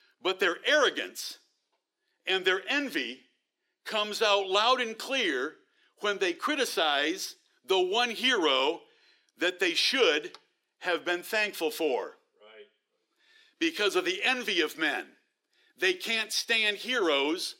but their arrogance and their envy comes out loud and clear when they criticize the one hero that they should have been thankful for right. because of the envy of men. they can't stand heroes